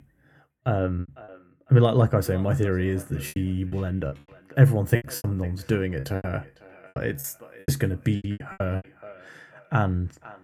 Um I mean like like I say, my theory is that she will end up everyone thinks someone's doing it to her, but it's just gonna be her. And